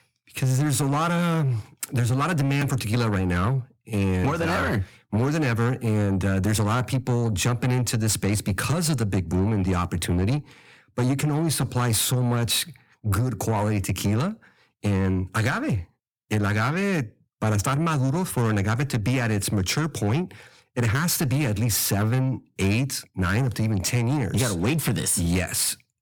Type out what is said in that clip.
because there's a lot of there's a lot of demand for tequila right now and more than uh, ever more than ever and uh, there's a lot of people jumping into this space because of the big boom and the opportunity but you can only supply so much good quality tequila and agave el agave para estar maduro for an agave to be at its mature point it has to be at least seven eight nine up to even ten years you gotta wait for this yes